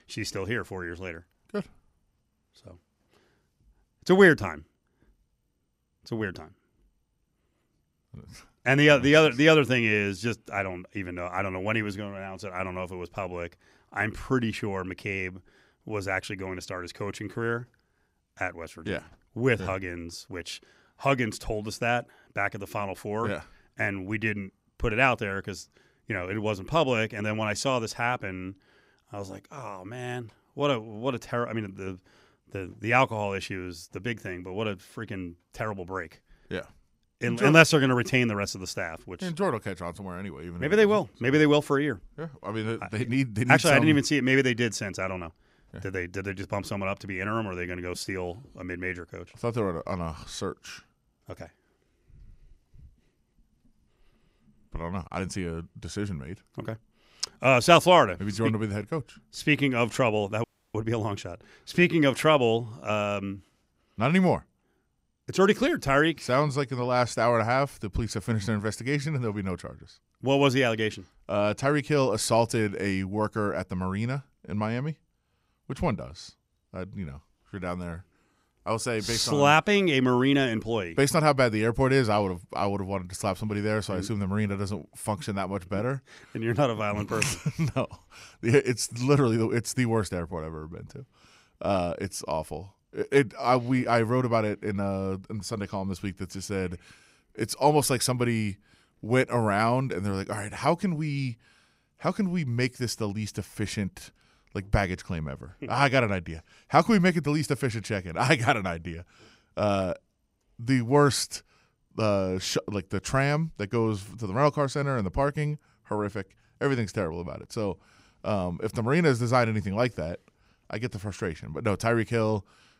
she's still here four years later. Good. So it's a weird time. It's a weird time. And the, the other the other thing is just I don't even know I don't know when he was going to announce it. I don't know if it was public. I'm pretty sure McCabe was actually going to start his coaching career at West Virginia yeah. with yeah. Huggins, which Huggins told us that back at the Final Four, yeah. and we didn't put it out there because you know it wasn't public and then when I saw this happen I was like oh man what a what a terror I mean the the the alcohol issue is the big thing but what a freaking terrible break yeah In, unless George, they're going to retain the rest of the staff which Jordan will catch on somewhere anyway even maybe they will happens. maybe they will for a year yeah I mean they, they, need, they need actually some. I didn't even see it maybe they did since I don't know yeah. did they did they just bump someone up to be interim or are they going to go steal a mid-major coach I thought they were on a search okay But I don't know. I didn't see a decision made. Okay. Uh South Florida. Maybe he's going Spe- to be the head coach. Speaking of trouble, that would be a long shot. Speaking of trouble. um Not anymore. It's already clear, Tyreek. Sounds like in the last hour and a half, the police have finished their investigation and there'll be no charges. What was the allegation? Uh, Tyreek Hill assaulted a worker at the marina in Miami, which one does? Uh, you know, if you're down there. I would say slapping a marina employee. Based on how bad the airport is, I would have I would have wanted to slap somebody there. So I assume the marina doesn't function that much better. And you're not a violent person, no. It's literally it's the worst airport I've ever been to. Uh, It's awful. It it, I we I wrote about it in a Sunday column this week that just said it's almost like somebody went around and they're like, all right, how can we how can we make this the least efficient like baggage claim ever i got an idea how can we make it the least efficient check-in i got an idea uh, the worst uh, sh- like the tram that goes to the rental car center and the parking horrific everything's terrible about it so um, if the marina has designed anything like that i get the frustration but no tyree Hill,